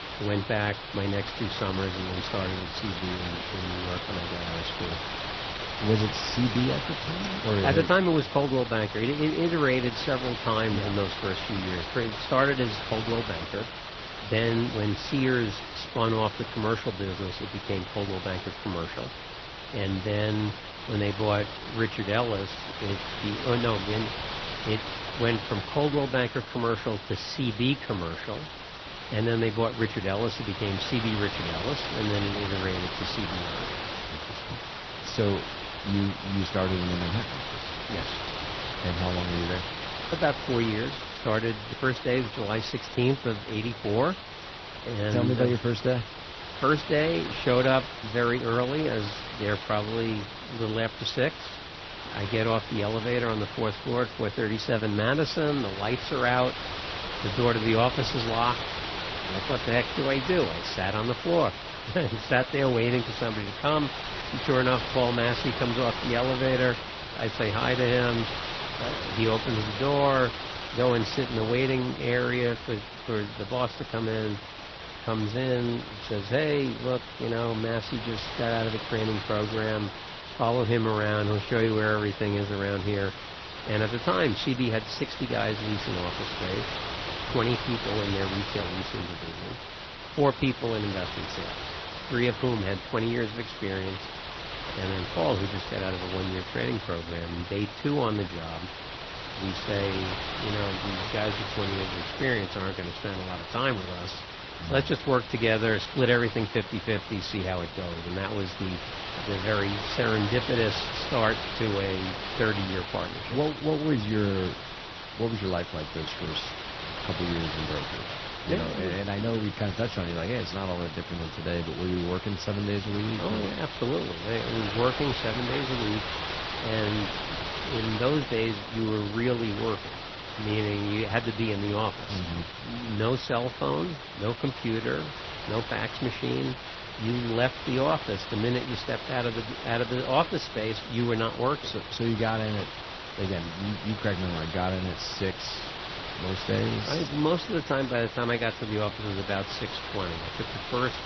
went back my next two summers, and then started with CB in, in New York when I got out of school. Was it CB at the time? Or at I... the time, it was Coldwell Banker. It, it iterated several times yeah. in those first few years. It started as Coldwell Banker. Then, when Sears spun off the commercial business, it became Coldwell Banker Commercial. And then when they bought Richard Ellis, it be oh no. Then it went from Coldwell Banker Commercial to CB Commercial, and then they bought Richard Ellis. It became CB Richard Ellis, and then it iterated to CBRE. Interesting. So you you started in the Manhattan office. Yes. And how long were you there? About four years. Started first day of July sixteenth of eighty four. Tell me about uh, your first day first day showed up very early as they're probably a little after six i get off the elevator on the fourth floor at 437 madison the lights are out the door to the office is locked I'm like what the heck do i do i sat on the floor i sat there waiting for somebody to come i'm sure enough paul massey comes off the elevator i say hi to him he opens the door go and sit in the waiting area for, for the boss to come in Comes in, and says, Hey, look, you know, Massey just got out of a training program. Follow him around. He'll show you where everything is around here. And at the time, CB had 60 guys leasing office space, 20 people in their retail leasing division, four people in investment sales, three of whom had 20 years of experience. And then Paul, who just got out of a one year training program, day two on the job, we say, you know, these guys with 20 years of experience aren't going to spend a lot of time with us. No. Let's just work together, split everything 50 50, see how it goes. And that was the the very serendipitous start to a 30 year partnership. What, what, was your, what was your life like those first couple years in brokerage? You yeah, know, was, and I know we kind of touched on it. You're like, hey, it's not all that different than today, but were you working seven days a week? Oh, and yeah, absolutely. I, I was working seven days a week. And in those days, you were really working, meaning you had to be in the office. Mm-hmm. No cell phone, no computer, no fax machine. You left the office the minute you stepped out of the, out of the office space. You were not working. So, so you got in at again. You you correct me, I got in at six. Most days, I most of the time, by the time I got to the office, it was about six twenty. I took the first